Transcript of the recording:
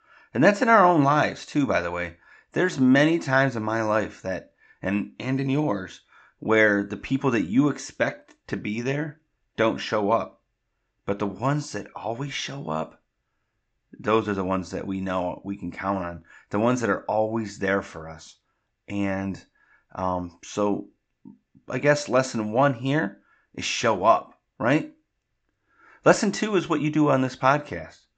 and that's in our own lives, too, by the way. there's many times in my life that, and, and in yours, where the people that you expect to be there don't show up. but the ones that always show up, those are the ones that we know we can count on, the ones that are always there for us. and um, so i guess lesson one here. Is show up, right? Lesson two is what you do on this podcast.